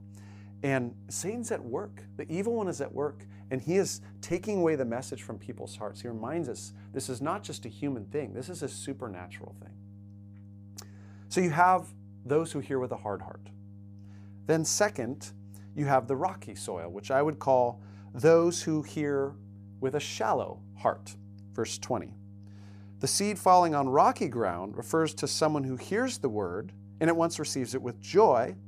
And Satan's at work. The evil one is at work. And he is taking away the message from people's hearts. He reminds us this is not just a human thing, this is a supernatural thing. So, you have those who hear with a hard heart. Then, second, you have the rocky soil, which I would call those who hear with a shallow heart. Verse 20 The seed falling on rocky ground refers to someone who hears the word and at once receives it with joy,